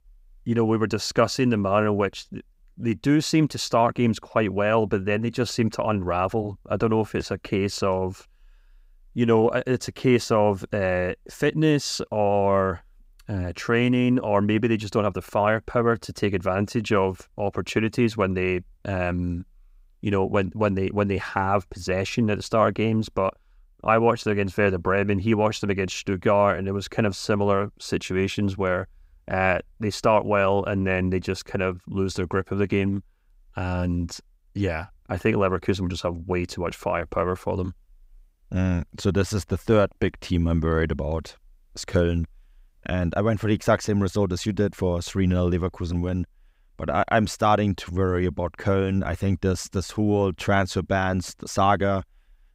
you know we were discussing the manner in which they do seem to start games quite well, but then they just seem to unravel. I don't know if it's a case of. You know, it's a case of uh, fitness or uh, training, or maybe they just don't have the firepower to take advantage of opportunities when they, um, you know, when, when they when they have possession at the start of games. But I watched it against Verde Bremen, he watched them against Stuttgart, and it was kind of similar situations where uh, they start well and then they just kind of lose their grip of the game. And yeah, I think Leverkusen would just have way too much firepower for them. Uh, so this is the third big team I'm worried about, is Cologne. And I went for the exact same result as you did for 3-0 Leverkusen win. But I, I'm starting to worry about Cologne. I think this this whole transfer ban, saga,